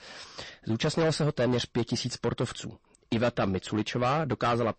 Zúčastnilo se ho téměř 5000 sportovců. Ivata Miculičová dokázala